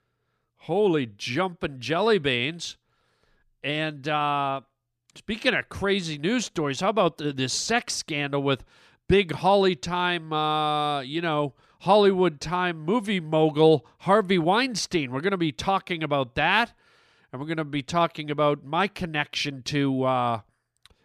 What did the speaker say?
holy jumping jelly beans and uh, speaking of crazy news stories how about the, this sex scandal with big hollywood time uh, you know hollywood time movie mogul harvey weinstein we're going to be talking about that and We're gonna be talking about my connection to uh,